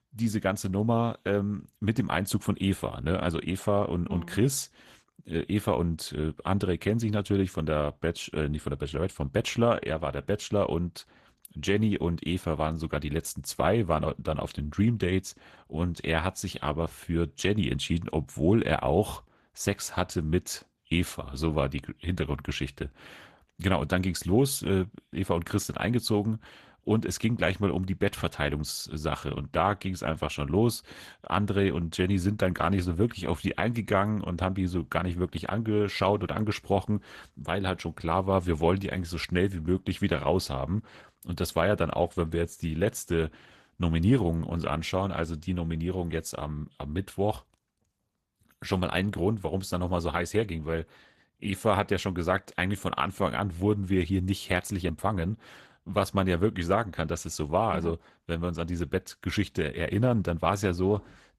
diese ganze Nummer, ähm, mit dem Einzug von Eva, ne? Also Eva und, mhm. und Chris. Eva und André kennen sich natürlich von der Bachelor, äh, nicht von der Bachelorette, vom Bachelor. Er war der Bachelor und Jenny und Eva waren sogar die letzten zwei, waren dann auf den Dream Dates und er hat sich aber für Jenny entschieden, obwohl er auch Sex hatte mit Eva. So war die Hintergrundgeschichte. Genau, und dann ging es los: äh, Eva und Christin eingezogen und es ging gleich mal um die Bettverteilungssache und da ging es einfach schon los. Andre und Jenny sind dann gar nicht so wirklich auf die eingegangen und haben die so gar nicht wirklich angeschaut und angesprochen, weil halt schon klar war, wir wollen die eigentlich so schnell wie möglich wieder raus haben. Und das war ja dann auch, wenn wir jetzt die letzte Nominierung uns anschauen, also die Nominierung jetzt am, am Mittwoch, schon mal ein Grund, warum es dann noch mal so heiß herging, weil Eva hat ja schon gesagt, eigentlich von Anfang an wurden wir hier nicht herzlich empfangen. Was man ja wirklich sagen kann, dass es so war. Also, wenn wir uns an diese Bettgeschichte erinnern, dann war es ja so,